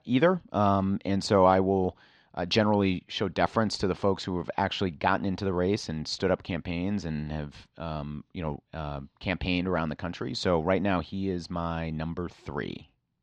either, um, and so I will uh, generally show deference to the folks who have actually gotten into the race and stood up campaigns and have, um, you know, uh, campaigned around the country. So right now, he is my number three.